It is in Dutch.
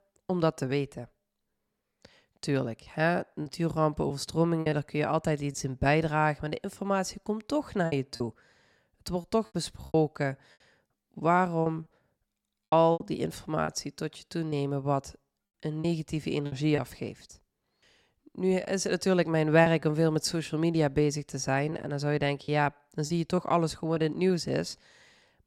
om dat te weten? Tuurlijk, hè? natuurrampen, overstromingen, daar kun je altijd iets in bijdragen, maar de informatie komt toch naar je toe. Het wordt toch besproken waarom al die informatie tot je toenemen, wat een negatieve energie afgeeft. Nu is het natuurlijk mijn werk om veel met social media bezig te zijn. En dan zou je denken: ja, dan zie je toch alles gewoon wat in het nieuws is.